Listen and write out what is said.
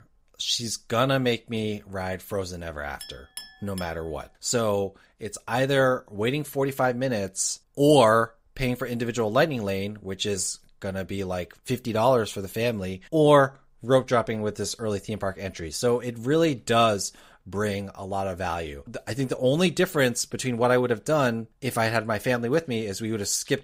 she's going to make me ride Frozen Ever After no matter what. So, it's either waiting 45 minutes or paying for individual lightning lane, which is going to be like $50 for the family, or rope dropping with this early theme park entry. So, it really does bring a lot of value. I think the only difference between what I would have done if I had my family with me is we would have